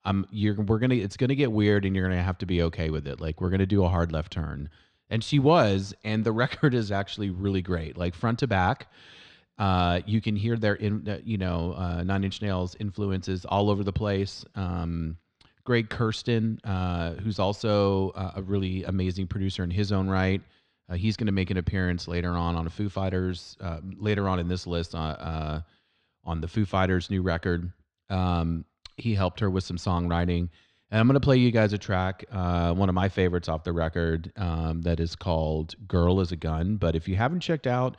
I'm you're we're gonna it's gonna get weird, and you're gonna have to be okay with it. Like we're gonna do a hard left turn, and she was, and the record is actually really great, like front to back." Uh, you can hear their in, uh, you know uh, 9 inch nails influences all over the place um, greg kirsten uh, who's also uh, a really amazing producer in his own right uh, he's going to make an appearance later on on a foo fighters uh, later on in this list uh, uh, on the foo fighters new record um, he helped her with some songwriting and I'm gonna play you guys a track, uh, one of my favorites off the record um, that is called Girl is a Gun. But if you haven't checked out